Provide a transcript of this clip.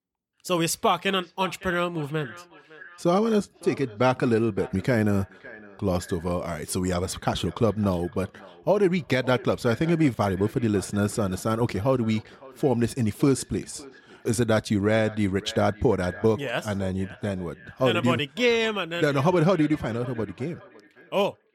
So we're sparking an entrepreneurial movement. So I want to take it back a little bit. We kinda glossed over all right, so we have a casual club now, but how did we get that club? So, I think it'd be valuable for the listeners to understand okay, how do we form this in the first place? Is it that you read the Richard Dad Poor Dad book? Yes. And then, you, then what? How then about you, the game. No, how, how did you find out about the game? Oh,